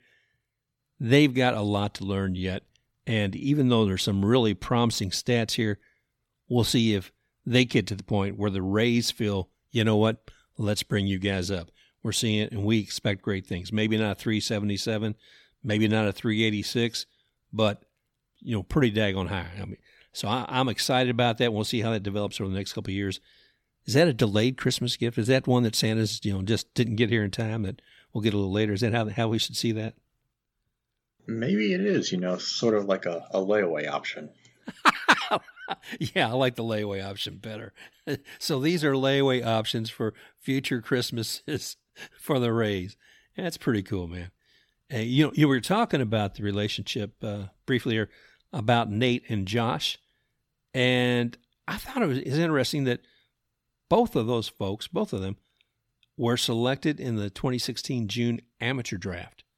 They've got a lot to learn yet. And even though there's some really promising stats here, we'll see if they get to the point where the Rays feel you know what? let's bring you guys up we're seeing it and we expect great things maybe not a 377 maybe not a 386 but you know pretty on high I mean, so I, i'm excited about that we'll see how that develops over the next couple of years is that a delayed christmas gift is that one that santa's you know just didn't get here in time that we'll get a little later is that how, how we should see that maybe it is you know sort of like a, a layaway option yeah, I like the layaway option better. so these are layaway options for future Christmases for the Rays. That's yeah, pretty cool, man. Hey, you know, you were talking about the relationship uh, briefly here about Nate and Josh, and I thought it was interesting that both of those folks, both of them, were selected in the 2016 June amateur draft.